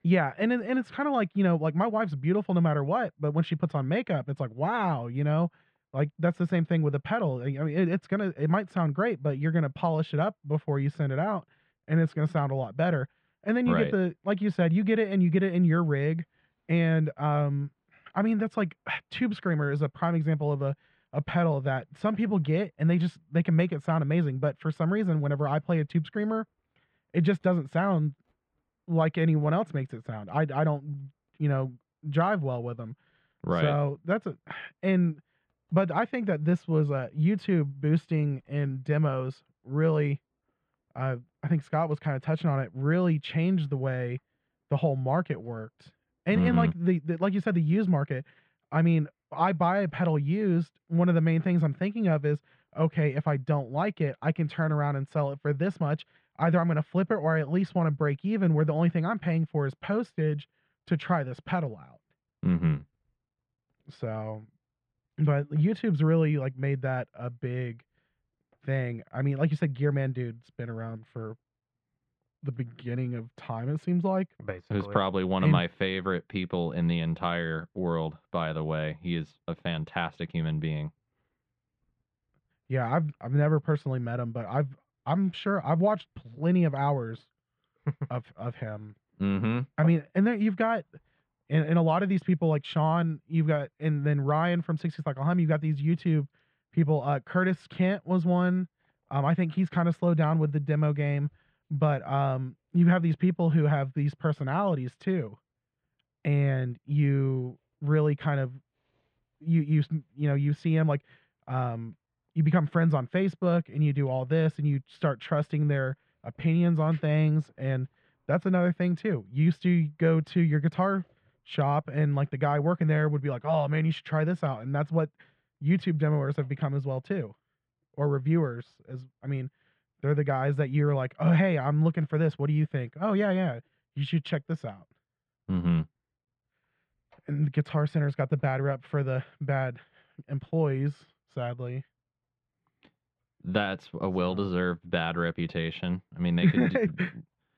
Yeah, and it, and it's kind of like, you know, like my wife's beautiful no matter what, but when she puts on makeup it's like wow, you know? Like that's the same thing with a pedal. I mean, it, it's going to it might sound great, but you're going to polish it up before you send it out and it's going to sound a lot better. And then you right. get the like you said, you get it and you get it in your rig and um I mean, that's like Tube Screamer is a prime example of a a pedal that some people get and they just they can make it sound amazing, but for some reason whenever I play a Tube Screamer it just doesn't sound like anyone else makes it sound I, I don't you know drive well with them right so that's a and but i think that this was a youtube boosting and demos really uh, i think scott was kind of touching on it really changed the way the whole market worked and mm-hmm. and like the, the like you said the used market i mean i buy a pedal used one of the main things i'm thinking of is okay if i don't like it i can turn around and sell it for this much Either I'm going to flip it, or I at least want to break even. Where the only thing I'm paying for is postage to try this pedal out. Mm-hmm. So, but YouTube's really like made that a big thing. I mean, like you said, Gearman Dude's been around for the beginning of time. It seems like basically, who's probably one of and, my favorite people in the entire world. By the way, he is a fantastic human being. Yeah, I've I've never personally met him, but I've i'm sure i've watched plenty of hours of of him mm-hmm. i mean and then you've got and, and a lot of these people like sean you've got and then ryan from 60s like a hum, you've got these youtube people uh curtis kent was one um i think he's kind of slowed down with the demo game but um you have these people who have these personalities too and you really kind of you you you know you see him like um you become friends on Facebook and you do all this and you start trusting their opinions on things. And that's another thing too. You used to go to your guitar shop and like the guy working there would be like, Oh man, you should try this out. And that's what YouTube demoers have become as well too. Or reviewers as I mean, they're the guys that you're like, Oh, Hey, I'm looking for this. What do you think? Oh yeah. Yeah. You should check this out. Mm-hmm. And the guitar center has got the bad rep for the bad employees. Sadly. That's a well deserved bad reputation I mean they could do... They've